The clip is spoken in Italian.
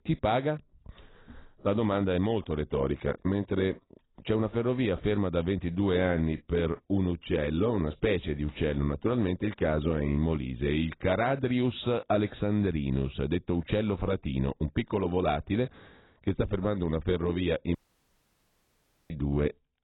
Chi paga? La domanda è molto retorica. mentre c'è una ferrovia ferma da 22 anni per un uccello una specie di uccello naturalmente il caso è in Molise il Caradrius Alexandrinus detto uccello fratino un piccolo volatile che sta fermando una ferrovia in 22